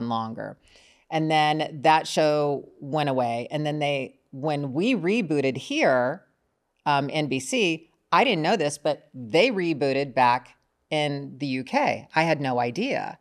longer, and then that show went away and then they when we rebooted here, um, NBC I didn't know this but they rebooted back. In the UK. I had no idea.